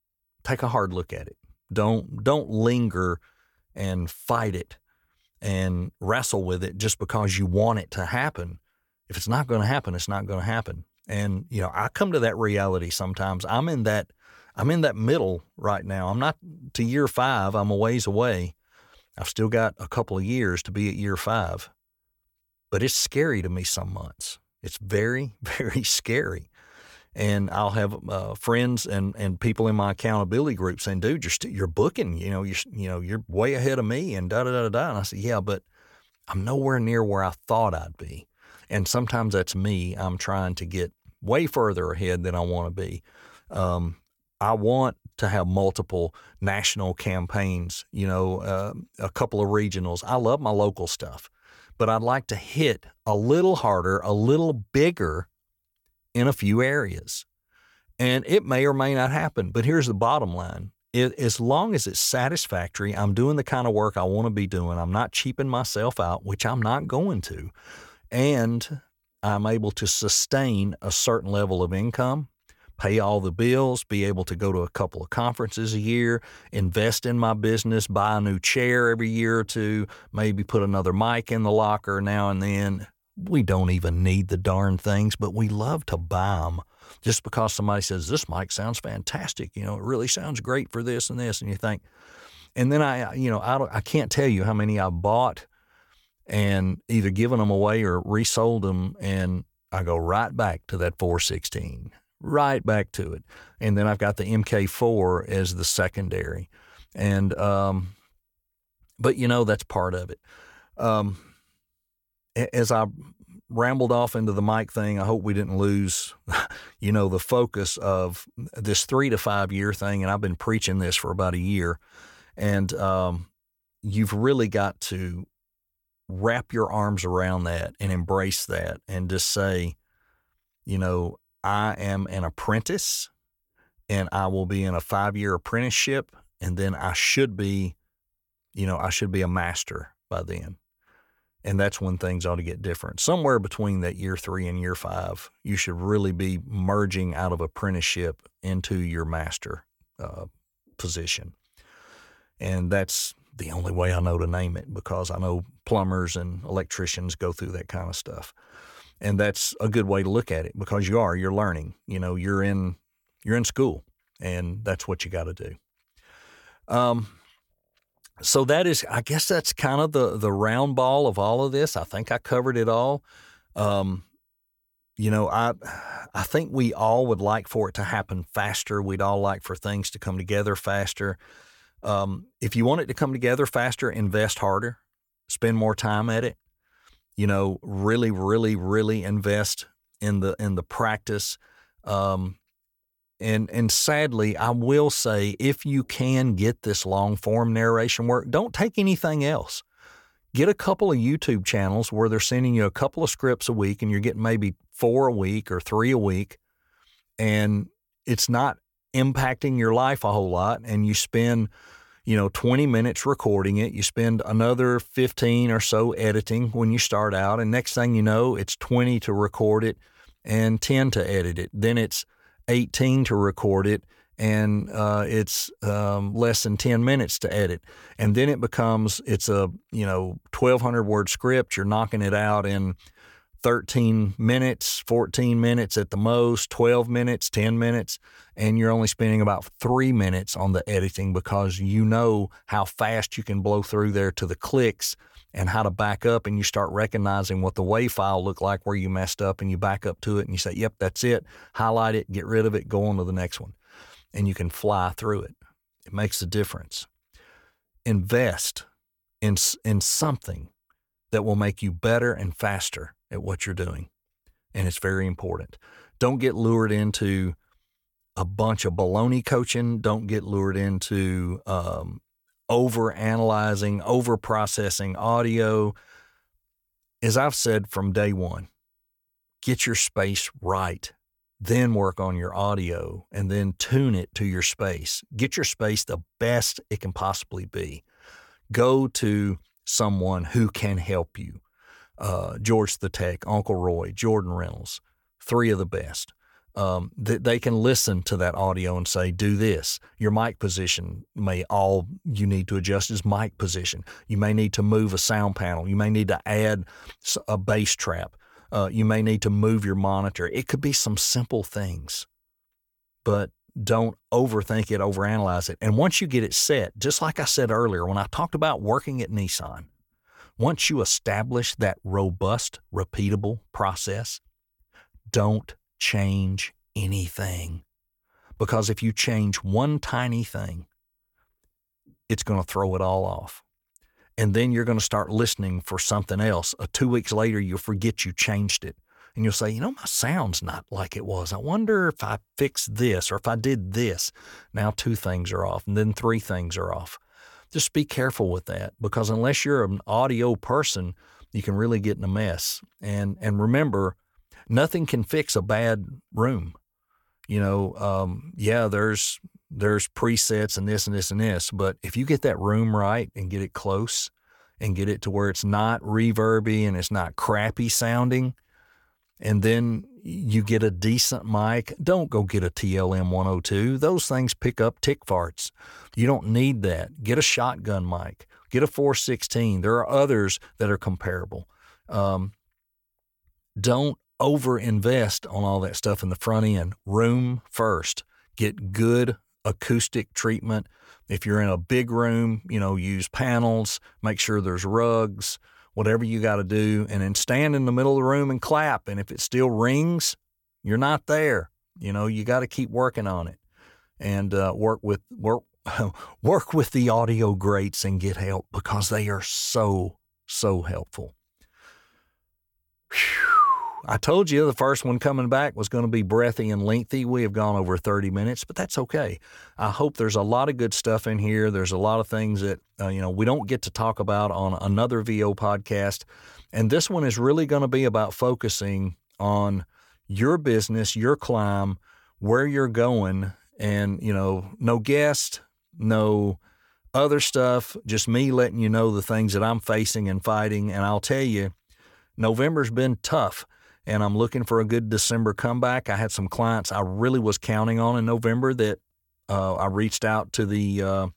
take a hard look at it. Don't don't linger and fight it and wrestle with it just because you want it to happen. If it's not going to happen, it's not going to happen. And you know, I come to that reality sometimes. I'm in that, I'm in that middle right now. I'm not to year five. I'm a ways away. I've still got a couple of years to be at year five, but it's scary to me. Some months, it's very, very scary. And I'll have uh, friends and, and people in my accountability groups and, dude, just you're, you're booking. You know, you're, you know, you're way ahead of me. And da da da da. And I say, yeah, but I'm nowhere near where I thought I'd be and sometimes that's me i'm trying to get way further ahead than i want to be um, i want to have multiple national campaigns you know uh, a couple of regionals i love my local stuff but i'd like to hit a little harder a little bigger in a few areas and it may or may not happen but here's the bottom line it, as long as it's satisfactory i'm doing the kind of work i want to be doing i'm not cheaping myself out which i'm not going to and I'm able to sustain a certain level of income, pay all the bills, be able to go to a couple of conferences a year, invest in my business, buy a new chair every year or two, maybe put another mic in the locker now and then. We don't even need the darn things, but we love to buy them just because somebody says this mic sounds fantastic. You know, it really sounds great for this and this, and you think, and then I, you know, I don't, I can't tell you how many I bought and either giving them away or resold them and I go right back to that 416 right back to it and then I've got the MK4 as the secondary and um but you know that's part of it um as I rambled off into the mic thing I hope we didn't lose you know the focus of this 3 to 5 year thing and I've been preaching this for about a year and um, you've really got to Wrap your arms around that and embrace that, and just say, you know, I am an apprentice and I will be in a five year apprenticeship, and then I should be, you know, I should be a master by then. And that's when things ought to get different. Somewhere between that year three and year five, you should really be merging out of apprenticeship into your master uh, position. And that's the only way I know to name it because I know plumbers and electricians go through that kind of stuff and that's a good way to look at it because you are you're learning you know you're in you're in school and that's what you got to do um, so that is i guess that's kind of the the round ball of all of this i think i covered it all um, you know i i think we all would like for it to happen faster we'd all like for things to come together faster um, if you want it to come together faster invest harder spend more time at it you know really really really invest in the in the practice um and and sadly i will say if you can get this long form narration work don't take anything else get a couple of youtube channels where they're sending you a couple of scripts a week and you're getting maybe four a week or three a week and it's not impacting your life a whole lot and you spend you know 20 minutes recording it you spend another 15 or so editing when you start out and next thing you know it's 20 to record it and 10 to edit it then it's 18 to record it and uh, it's um, less than 10 minutes to edit and then it becomes it's a you know 1200 word script you're knocking it out and 13 minutes, 14 minutes at the most, 12 minutes, 10 minutes, and you're only spending about three minutes on the editing because you know how fast you can blow through there to the clicks and how to back up. And you start recognizing what the WAV file looked like where you messed up and you back up to it and you say, yep, that's it. Highlight it, get rid of it, go on to the next one. And you can fly through it. It makes a difference. Invest in, in something that will make you better and faster at what you're doing and it's very important don't get lured into a bunch of baloney coaching don't get lured into um, over analyzing over processing audio as i've said from day one get your space right then work on your audio and then tune it to your space get your space the best it can possibly be go to someone who can help you uh, George the Tech, Uncle Roy, Jordan Reynolds, three of the best. Um, that they can listen to that audio and say, "Do this. Your mic position may all you need to adjust is mic position. You may need to move a sound panel. You may need to add a bass trap. Uh, you may need to move your monitor. It could be some simple things, but don't overthink it, overanalyze it. And once you get it set, just like I said earlier, when I talked about working at Nissan." Once you establish that robust, repeatable process, don't change anything. Because if you change one tiny thing, it's going to throw it all off. And then you're going to start listening for something else. Uh, two weeks later, you'll forget you changed it. And you'll say, you know, my sound's not like it was. I wonder if I fixed this or if I did this. Now two things are off, and then three things are off. Just be careful with that because unless you're an audio person you can really get in a mess and and remember nothing can fix a bad room you know um yeah there's there's presets and this and this and this but if you get that room right and get it close and get it to where it's not reverby and it's not crappy sounding and then you get a decent mic. Don't go get a TLM 102. Those things pick up tick farts. You don't need that. Get a shotgun mic. Get a 416. There are others that are comparable. Um, don't overinvest on all that stuff in the front end. Room first. Get good acoustic treatment. If you're in a big room, you know, use panels, make sure there's rugs. Whatever you got to do, and then stand in the middle of the room and clap. And if it still rings, you're not there. You know you got to keep working on it, and uh, work with work, work with the audio greats and get help because they are so so helpful. Whew. I told you the first one coming back was going to be breathy and lengthy. We have gone over 30 minutes, but that's okay. I hope there's a lot of good stuff in here. There's a lot of things that uh, you know, we don't get to talk about on another VO podcast. And this one is really going to be about focusing on your business, your climb, where you're going, and you know, no guest, no other stuff, just me letting you know the things that I'm facing and fighting, and I'll tell you, November's been tough. And I'm looking for a good December comeback. I had some clients I really was counting on in November that uh, I reached out to the uh,